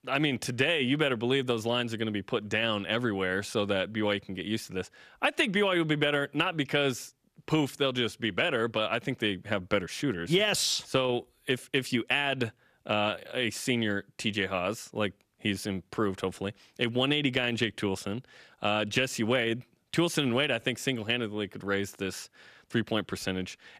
I mean, today you better believe those lines are going to be put down everywhere so that BYU can get used to this. I think BYU will be better, not because poof they'll just be better, but I think they have better shooters. Yes. So if if you add uh, a senior TJ Haas, like he's improved hopefully, a 180 guy in Jake Toolson, uh, Jesse Wade, Toolson and Wade, I think single-handedly could raise this. Three-point percentage.